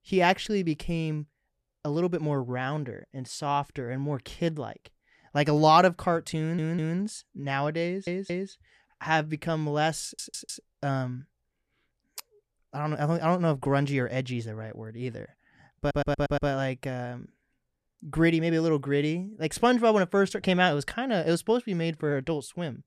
he actually became a little bit more rounder and softer, and more kid-like. Like a lot of cartoons nowadays have become less. Um, I, don't know, I don't. I don't know if grungy or edgy is the right word either, but like. Um, Gritty, maybe a little gritty. Like SpongeBob, when it first came out, it was kind of—it was supposed to be made for Adult Swim.